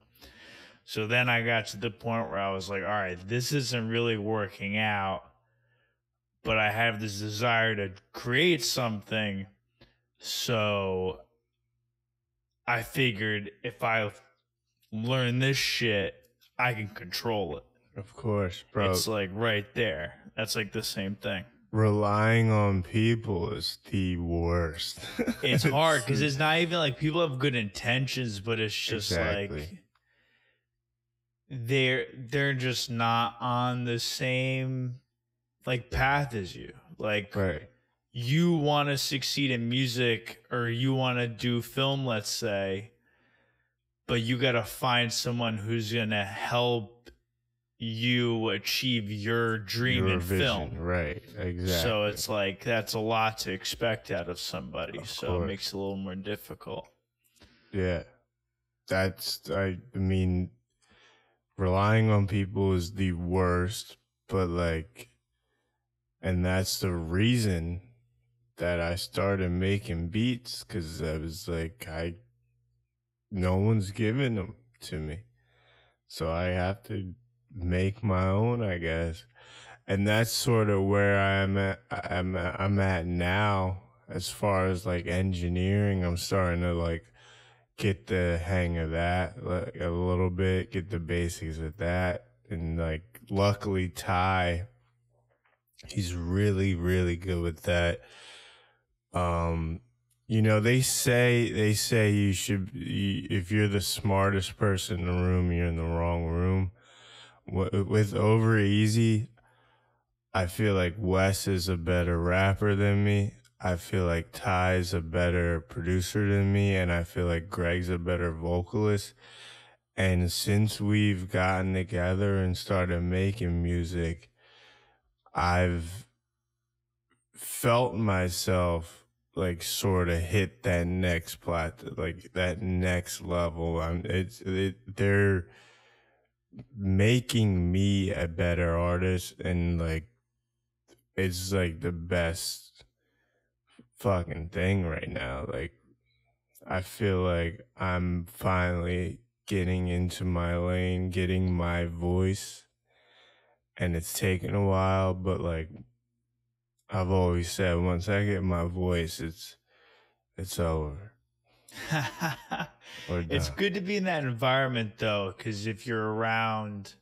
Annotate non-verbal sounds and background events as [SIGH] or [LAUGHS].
So then I got to the point where I was like, "All right, this isn't really working out." But I have this desire to create something. So I figured if I learn this shit, I can control it. Of course, bro. It's like right there. That's like the same thing. Relying on people is the worst. [LAUGHS] it's hard because it's, it's not even like people have good intentions, but it's just exactly. like they're they're just not on the same like path as you. Like right. You want to succeed in music or you want to do film, let's say, but you got to find someone who's going to help you achieve your dream your in vision, film. Right. Exactly. So it's like, that's a lot to expect out of somebody. Of so course. it makes it a little more difficult. Yeah. That's, I mean, relying on people is the worst, but like, and that's the reason that I started making beats because I was like, I, no one's giving them to me. So I have to. Make my own, I guess, and that's sort of where I'm at. I'm at now as far as like engineering. I'm starting to like get the hang of that like a little bit, get the basics of that, and like luckily Ty, he's really really good with that. Um, You know, they say they say you should if you're the smartest person in the room, you're in the wrong room. With over easy, I feel like Wes is a better rapper than me. I feel like Ty's a better producer than me, and I feel like Greg's a better vocalist. And since we've gotten together and started making music. I've felt myself like sort of hit that next plateau, like that next level. i It's it, they're making me a better artist, and like it's like the best fucking thing right now. Like I feel like I'm finally getting into my lane, getting my voice, and it's taken a while, but like I've always said, once I get my voice, it's it's over. [LAUGHS] it's good to be in that environment though, because if you're around